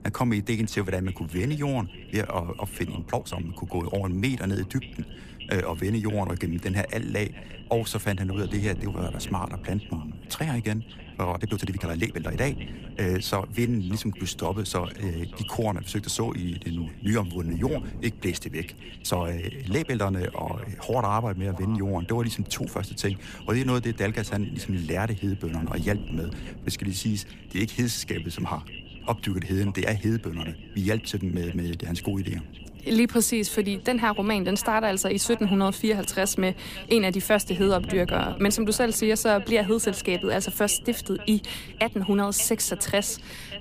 Han kom med ideen til, hvordan man kunne vende jorden ved at opfinde en plov, som kunne gå over en meter ned i dybden og vende jorden og gennem den her alt lag, og så fandt han ud af det her, at det var smart at plante nogle træer igen, og det blev til det, vi kalder læbælter i dag så vinden ligesom kunne stoppe, så de korn, man forsøgte at så i den nyomvundne jord, ikke blæste væk. Så lagbælterne og hårdt arbejde med at vende jorden, det var ligesom de to første ting. Og det er noget af det, at han ligesom lærte hedebønderne og hjælpe med. For det skal lige siges, det er ikke hedskabet, som har opdykket heden, det er hedebønderne. Vi hjalp til dem med, med deres gode idéer. Lige præcis, fordi den her roman, den starter altså i 1754 med en af de første hedeopdyrkere. Men som du selv siger, så bliver hedselskabet altså først stiftet i 1866.